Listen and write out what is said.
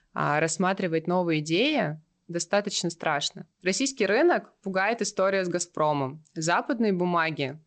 А рассматривать новые идеи, достаточно страшно. Российский рынок пугает история с «Газпромом». Западные бумаги